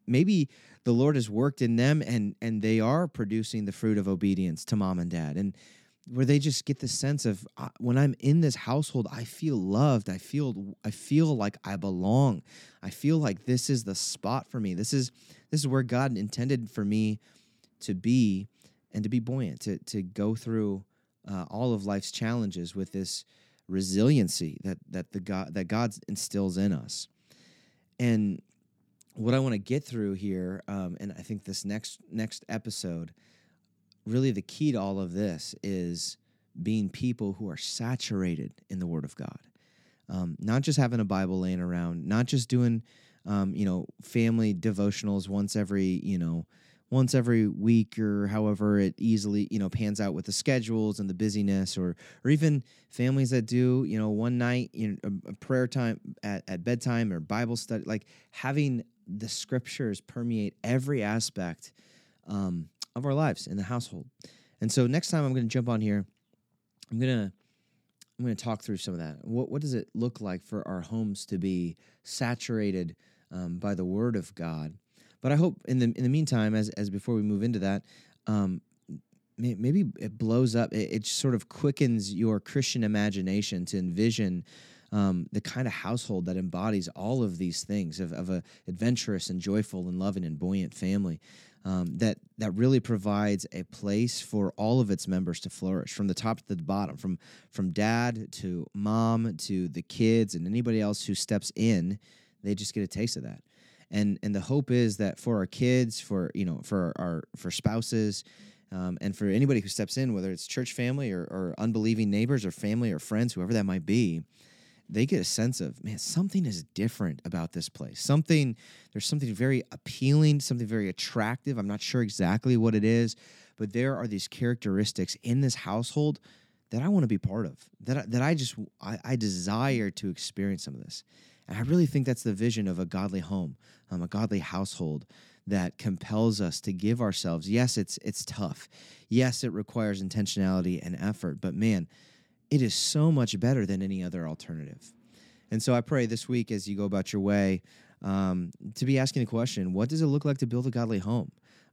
maybe the lord has worked in them and and they are producing the fruit of obedience to mom and dad and where they just get the sense of uh, when i'm in this household i feel loved i feel i feel like i belong i feel like this is the spot for me this is this is where god intended for me to be and to be buoyant, to to go through uh, all of life's challenges with this resiliency that that the God that God instills in us. And what I want to get through here, um, and I think this next next episode, really the key to all of this is being people who are saturated in the Word of God, um, not just having a Bible laying around, not just doing um, you know family devotionals once every you know. Once every week, or however it easily, you know, pans out with the schedules and the busyness, or or even families that do, you know, one night, you know, a prayer time at, at bedtime or Bible study, like having the scriptures permeate every aspect um, of our lives in the household. And so, next time I'm going to jump on here, I'm gonna I'm gonna talk through some of that. What, what does it look like for our homes to be saturated um, by the Word of God? but i hope in the, in the meantime as, as before we move into that um, may, maybe it blows up it, it sort of quickens your christian imagination to envision um, the kind of household that embodies all of these things of, of a adventurous and joyful and loving and buoyant family um, that, that really provides a place for all of its members to flourish from the top to the bottom from, from dad to mom to the kids and anybody else who steps in they just get a taste of that and, and the hope is that for our kids, for you know for our for spouses, um, and for anybody who steps in, whether it's church family or, or unbelieving neighbors or family or friends, whoever that might be, they get a sense of man something is different about this place. something there's something very appealing, something very attractive. I'm not sure exactly what it is, but there are these characteristics in this household that I want to be part of that that I just I, I desire to experience some of this. And I really think that's the vision of a godly home, um, a godly household that compels us to give ourselves. Yes, it's, it's tough. Yes, it requires intentionality and effort, but man, it is so much better than any other alternative. And so I pray this week as you go about your way um, to be asking the question what does it look like to build a godly home?